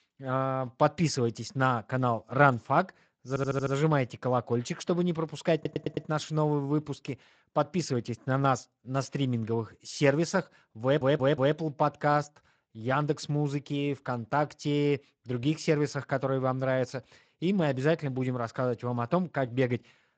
А, подписывайтесь на канал RunFag, зажимайте колокольчик, чтобы не пропускать наши новые выпуски. Подписывайтесь на нас на стриминговых сервисах в Apple Podcast. Яндекс музыки, ВКонтакте, других сервисах, которые вам нравятся. И мы обязательно будем рассказывать вам о том, как